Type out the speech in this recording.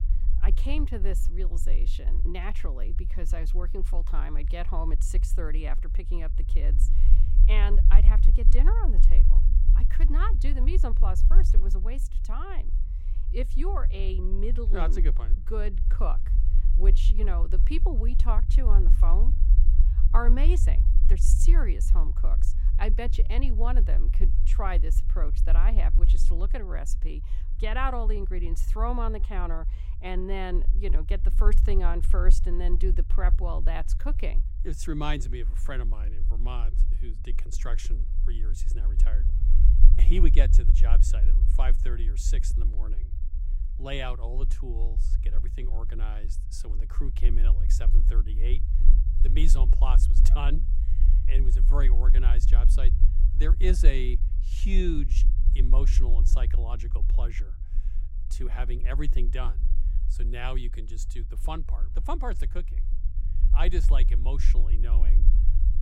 I came to this realization naturally because I was working full time. I'd get home at 6.30 after picking up the kids. And I'd have to get dinner on the table. I could not do the mise en place first. It was a waste of time. If you're a middle-aged no, good, good cook – which, you know, the people we talk to on the phone are amazing. They're serious home cooks. I bet you any one of them could try this approach that I have, which is to look at a recipe, get out all the ingredients, throw them on the counter, and then, you know get the first thing on first, and then do the prep while that's cooking. This reminds me of a friend of mine in Vermont who did construction for years. He's now retired. He would get to the job site at 5:30 or 6 in the morning lay out all the tools, get everything organized so when the crew came in at like 7:38, the mise en place was done and it was a very organized job site. There is a huge emotional and psychological pleasure to having everything done so now you can just do the fun part. The fun part's the cooking. I just like emotionally knowing